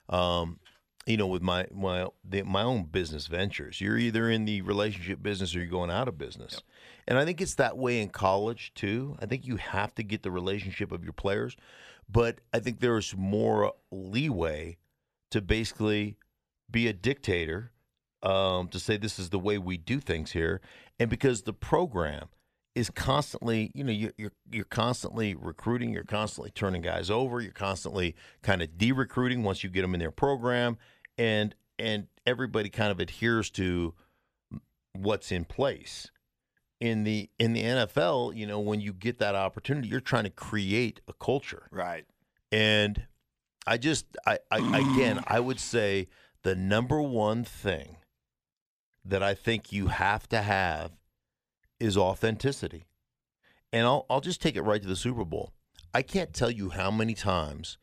um, you know with my my, the, my own business ventures you're either in the relationship business or you're going out of business yep. and i think it's that way in college too i think you have to get the relationship of your players but i think there's more leeway to basically be a dictator um, to say this is the way we do things here and because the program is constantly you know you're you're constantly recruiting, you're constantly turning guys over, you're constantly kind of de-recruiting once you get them in their program and and everybody kind of adheres to what's in place in the in the NFL, you know when you get that opportunity, you're trying to create a culture right and I just I, I, again, I would say the number one thing, that I think you have to have is authenticity. And I'll, I'll just take it right to the Super Bowl. I can't tell you how many times